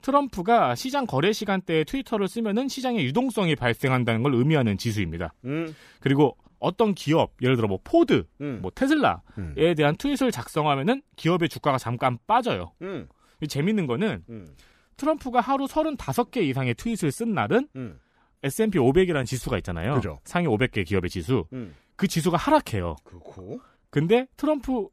트럼프가 시장 거래 시간대에 트위터를 쓰면은 시장의 유동성이 발생한다는 걸 의미하는 지수입니다. 음. 그리고 어떤 기업, 예를 들어 뭐 포드, 음. 뭐 테슬라에 음. 대한 트윗을 작성하면은 기업의 주가가 잠깐 빠져요. 음. 이 재밌는 거는 음. 트럼프가 하루 35개 이상의 트윗을 쓴 날은 음. S&P 500이라는 지수가 있잖아요. 그죠. 상위 500개 기업의 지수. 음. 그 지수가 하락해요. 그렇 근데